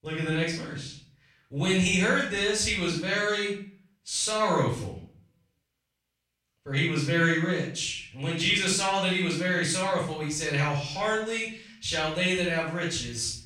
look at the next verse when he heard this he was very sorrowful for he was very rich and when jesus saw that he was very sorrowful he said how hardly shall they that have riches